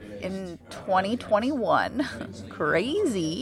in 2021 crazy